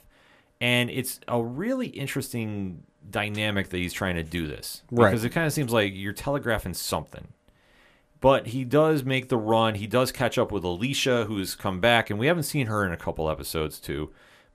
And it's a really interesting dynamic that he's trying to do this. Right. Because it kind of seems like you're telegraphing something. But he does make the run. He does catch up with Alicia, who's come back, and we haven't seen her in a couple episodes, too.